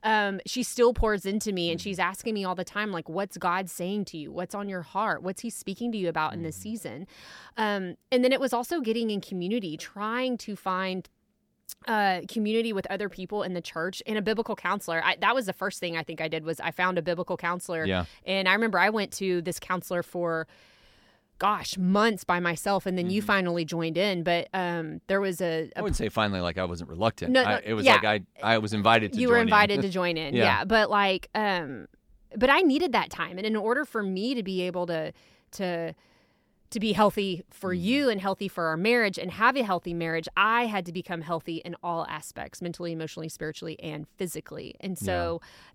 Um, she still pours into me, and mm-hmm. she's asking me all the time, like, "What's God saying to you? What's on your heart? What's He speaking to you about mm-hmm. in this season?" Um, and then it was also getting in community, trying to find a uh, community with other people in the church and a biblical counselor. I, that was the first thing I think I did was I found a biblical counselor. Yeah. And I remember I went to this counselor for gosh, months by myself. And then mm-hmm. you finally joined in, but, um, there was a, a I wouldn't say finally, like I wasn't reluctant. No, no, I, it was yeah. like, I, I was invited. to You join were invited in. to join in. yeah. yeah. But like, um, but I needed that time. And in order for me to be able to, to, to be healthy for mm-hmm. you and healthy for our marriage and have a healthy marriage i had to become healthy in all aspects mentally emotionally spiritually and physically and so yeah.